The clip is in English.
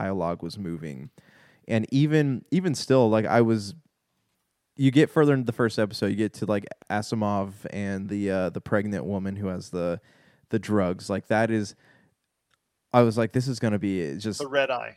was moving, and even even still like I was, you get further into the first episode, you get to like Asimov and the uh, the pregnant woman who has the the drugs like that is. I was like, this is gonna be just a red eye.